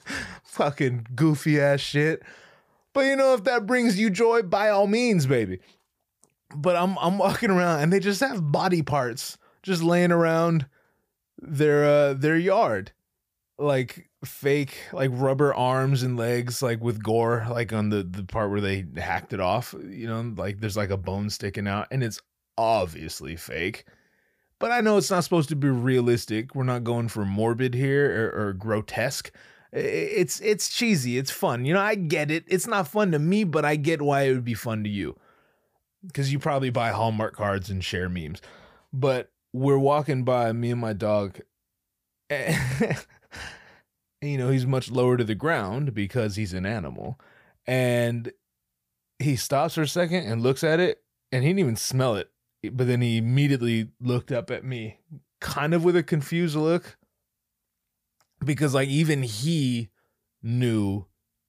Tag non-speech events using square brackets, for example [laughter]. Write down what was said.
Fucking goofy ass shit. But you know, if that brings you joy, by all means, baby. But I'm I'm walking around and they just have body parts just laying around their uh their yard. Like fake like rubber arms and legs like with gore like on the the part where they hacked it off you know like there's like a bone sticking out and it's obviously fake but i know it's not supposed to be realistic we're not going for morbid here or, or grotesque it's it's cheesy it's fun you know i get it it's not fun to me but i get why it would be fun to you cuz you probably buy Hallmark cards and share memes but we're walking by me and my dog and [laughs] you know he's much lower to the ground because he's an animal and he stops for a second and looks at it and he didn't even smell it but then he immediately looked up at me kind of with a confused look because like even he knew